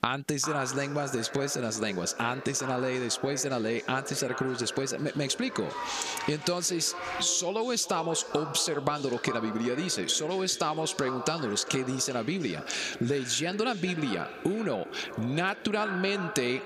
Antes de las lenguas, después de las lenguas. Antes de la ley, después de la ley. Antes de la cruz, después. De... Me, me explico. Entonces. Solo estamos observando lo que la Biblia dice, solo estamos preguntándonos qué dice la Biblia. Leyendo la Biblia, uno naturalmente